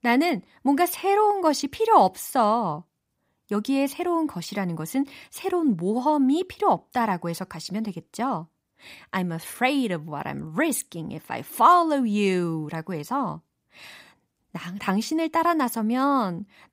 나는 뭔가 새로운 것이 필요 없어. 여기에 새로운 것이라는 것은 새로운 모험이 필요 없다 라고 해석하시면 되겠죠? I'm afraid of what I'm risking if I follow you 라고 해서 나, 당신을 따라 나서면